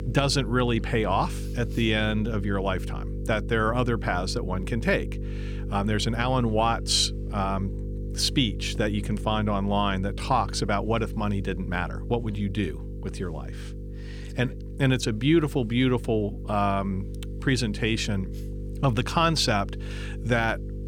doesn't really pay off at the end of your lifetime, that there are other paths that one can take. Um, there's an Alan Watts um, speech that you can find online that talks about what if money didn't matter? What would you do with your life? And and it's a beautiful, beautiful um, presentation of the concept that